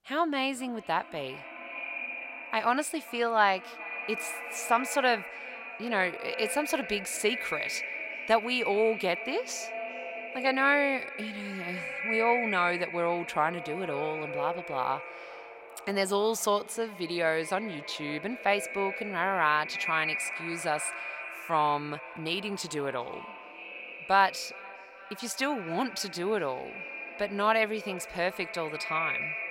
how amazing would that be? I honestly feel like it's some sort of, you know, it's some sort of big secret that we all get this. Like I know, you know, yeah, we all know that we're all trying to do it all and blah, blah, blah. And there's all sorts of videos on YouTube and Facebook and rah, rah, rah to try and excuse us from needing to do it all. But if you still want to do it all, but not everything's perfect all the time.